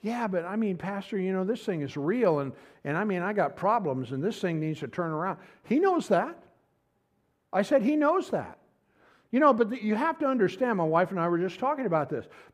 Yeah, but I mean, Pastor, you know, this thing is real. And, and I mean, I got problems, and this thing needs to turn around. He knows that. I said, he knows that. You know, but the, you have to understand, my wife and I were just talking about this.